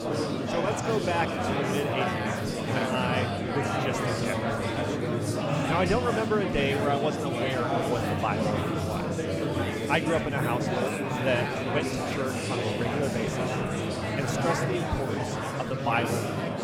So let's go back to the mid 80s when I was just a kid. Now, I don't remember a day where I wasn't aware of what the Bible was. I grew up in a household that went to church on a regular basis and stressed the importance of the Bible